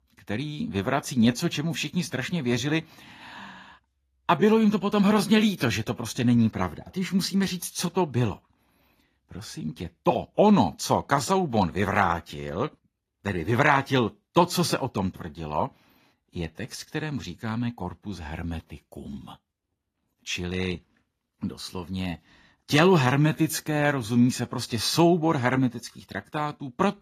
který vyvrací něco, čemu všichni strašně věřili, a bylo jim to potom hrozně líto, že to prostě není pravda. A teď musíme říct, co to bylo. Prosím tě, to ono, co Kasaubon vyvrátil, tedy vyvrátil to, co se o tom tvrdilo, je text, kterému říkáme Corpus Hermeticum. Čili doslovně tělu hermetické rozumí se prostě soubor hermetických traktátů,